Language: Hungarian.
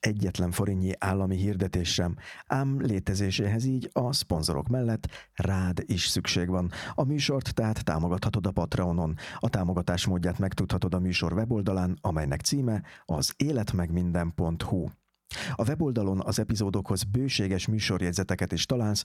egyetlen forintnyi állami hirdetés sem, ám létezéséhez így a szponzorok mellett rád is szükség van. A műsort tehát támogathatod a Patreonon. A támogatás megtudhatod a műsor weboldalán, amelynek címe az életmegminden.hu. A weboldalon az epizódokhoz bőséges műsorjegyzeteket is találsz,